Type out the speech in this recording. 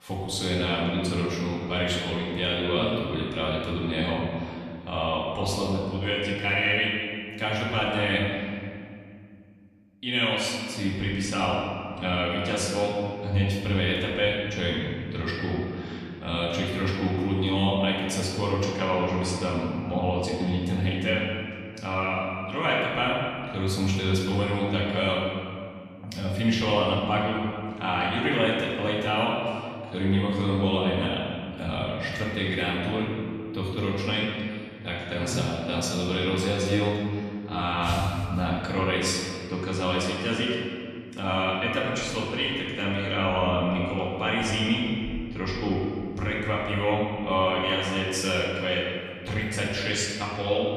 Fokusuje na budúcu ročnú Parížskú Olympiádu a hmm. to bude pravdepodobne jeho posledné podujatie kariéry. Každopádne, Ineos si pripísal víťazstvo hneď v prvej etape, čo, im trošku, čo ich trošku ukludnilo, aj keď sa skôr očakávalo, že by sa tam mohol ocitnúť i ten hejter. A Druhá etapa, ktorú som už teda spomenul, tak finišovala na Pagu a Yuri Lejtao. Leita- ktorý mimochodom bol aj na uh, štvrtej Grand Tour tohto ročnej, tak tam, mm. sa, tam sa dobre rozjazdil a na Crow Race dokázal aj zvyťaziť. Uh, etapa číslo 3, tak tam vyhral uh, Nicolo Parizini, trošku prekvapivo uh, jazdec Q36,5, uh,